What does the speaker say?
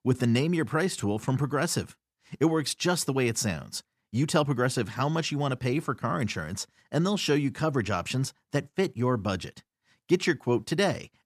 with the Name Your Price tool from Progressive. It works just the way it sounds. You tell Progressive how much you want to pay for car insurance, and they'll show you coverage options that fit your budget get your quote today